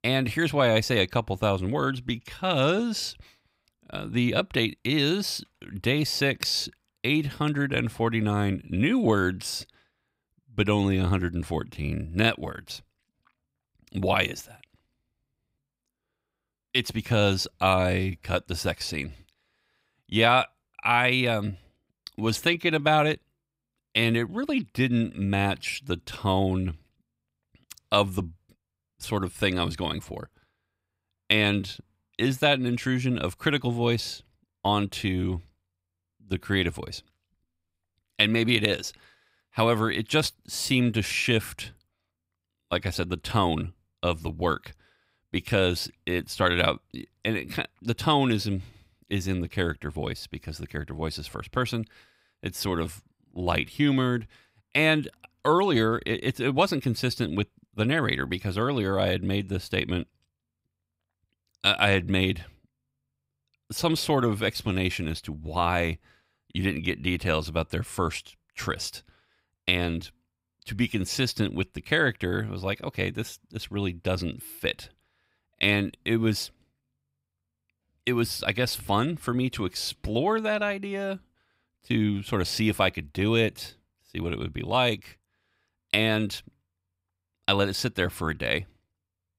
And here's why I say a couple thousand words because uh, the update is day six, 849 new words, but only 114 net words. Why is that? It's because I cut the sex scene. Yeah, I um, was thinking about it. And it really didn't match the tone of the sort of thing I was going for. And is that an intrusion of critical voice onto the creative voice? And maybe it is. However, it just seemed to shift, like I said, the tone of the work because it started out, and it the tone is in, is in the character voice because the character voice is first person. It's sort of light humored and earlier it, it wasn't consistent with the narrator because earlier i had made the statement i had made some sort of explanation as to why you didn't get details about their first tryst and to be consistent with the character it was like okay this, this really doesn't fit and it was it was i guess fun for me to explore that idea to sort of see if I could do it, see what it would be like. And I let it sit there for a day.